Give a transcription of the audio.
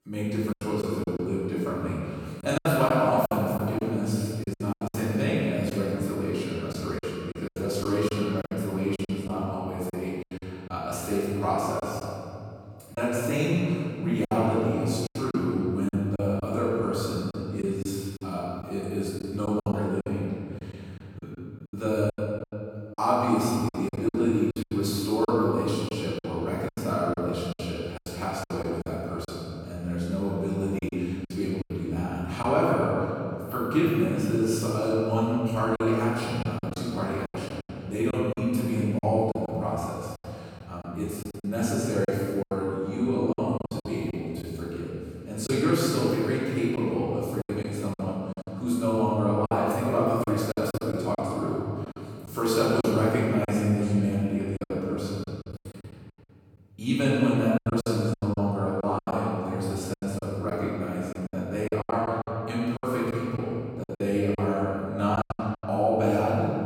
make different choices. They would live differently. And that's why often forgiveness is not the same thing as reconciliation and restoration because restoration and reconciliation is not always a, uh, a safe process. That same reality is true when the other person is, uh, is no longer living. The – Obviously the ability to restore relationship or reconcile relationship has passed away with that person and there's no ability to be able to do that however forgiveness is a one-party action not a two-party action. They don't need to be involved in the process um, it's necessary for you alone to be able to forgive and so you're still very capable of forgiving someone who's no longer alive. Think about the three steps that we talked through. First step was recognizing the humanity of the other person. Even when that person is no longer alive, there's a sense of recognizing that they are imperfect people, that they are not all bad,